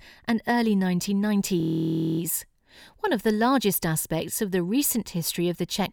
and early 1990s. One of the largest aspects of the recent history of the